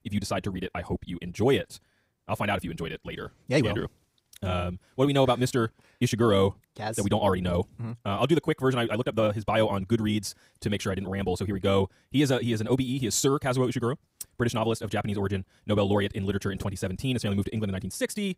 if you decide to read it i hope you enjoy it i'll find out if you enjoyed it later yeah you andrew. will andrew um, what do we know about mr ishiguro Kaz. That we don't already know. Mm-hmm. Uh, I'll do the quick version. I, I looked up the his bio on Goodreads to make sure I didn't ramble. So here we go. He is a, he is an OBE. He is Sir Kazuo Ishiguro, British novelist of Japanese origin, Nobel laureate in literature in 2017. His family moved to England in